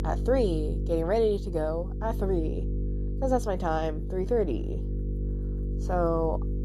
at three getting ready to go at three because that's my time 3.30 so